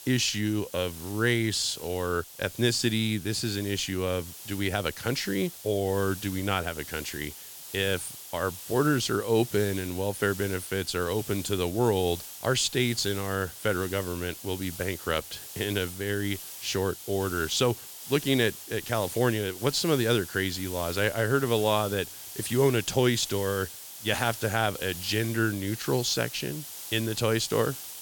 issue of race or ethnicity this is an issue of do we have a country or do we not have a country if our borders are open and welfare benefits are open to the world, our states and our federal government will be bankrupt in a very short order. So, looking at, at California, what's some of the other crazy laws? I, I heard of a law that if you own a toy store, you have to have a gender-neutral section in the toy store.